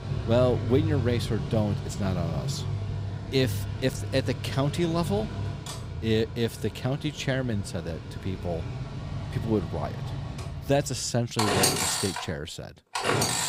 "Well, win your race or don't." It's not on us. If if at the county level, if the county chairman said that to people, people would riot. That's essentially what the state chair said.